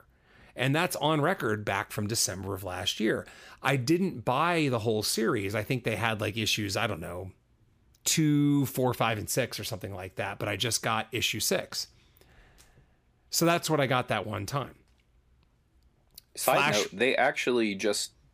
And that's on record back from December of last year. I didn't buy the whole series. I think they had like issues, I don't know, two, four, five, and six, or something like that, but I just got issue six. So that's what I got that one time. Side note, they actually just